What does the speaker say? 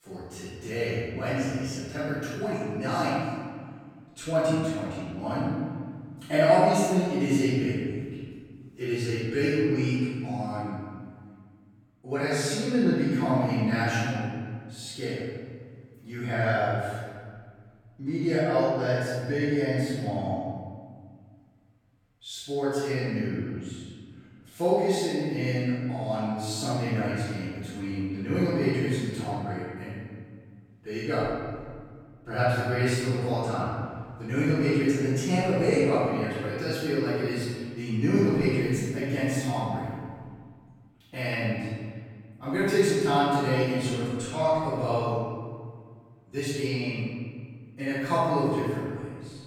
today, Wednesday, September 29th, 2021. And obviously, it is a big week. It is a big week on what has seemingly become a national scale. You have media outlets, big and small, sports and news, focusing in on Sunday night's game between the New England Patriots and the Tom Brady. And there you go. Perhaps the greatest slip of all time the New England Patriots and the Tampa Bay Buccaneers, but it does feel like it is the New England Patriots against Tom Brady. And I'm going to take some time today and sort of talk about. This game in a couple of different ways.